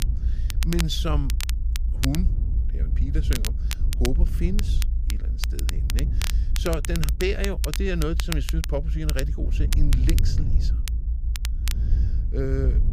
men som hun, det er jo en pige, der synger om, håber findes et eller andet sted hen. Ikke? Så den har bærer jo, og det er noget, som jeg synes, popmusikken er rigtig god til, en længsel i sig.